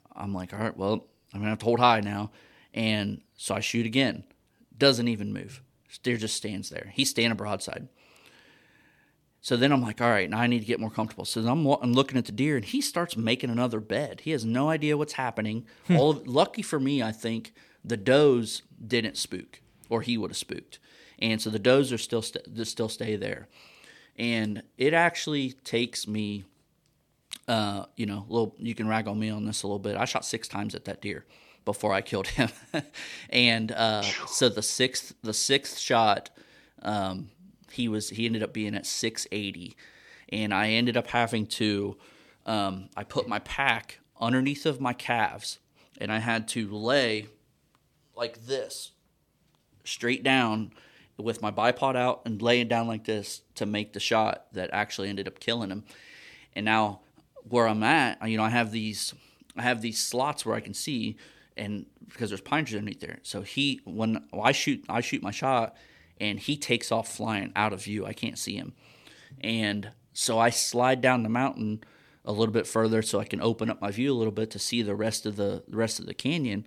I'm like, all right, well, I'm going to have to hold high now. And so I shoot again. Doesn't even move. Deer just stands there. He's standing broadside. So then I'm like, all right, now I need to get more comfortable. So I'm, w- I'm looking at the deer, and he starts making another bed. He has no idea what's happening. all of, lucky for me, I think the does didn't spook, or he would have spooked. And so the does are still st- still stay there. And it actually takes me, uh, you know, a little. You can rag on me on this a little bit. I shot six times at that deer. Before I killed him, and uh, so the sixth, the sixth shot, um, he was he ended up being at 680, and I ended up having to, um, I put my pack underneath of my calves, and I had to lay like this, straight down, with my bipod out, and laying down like this to make the shot that actually ended up killing him, and now where I'm at, you know, I have these, I have these slots where I can see. And because there's pine trees underneath there, so he when well, I shoot, I shoot my shot, and he takes off flying out of view. I can't see him, and so I slide down the mountain a little bit further so I can open up my view a little bit to see the rest of the, the rest of the canyon,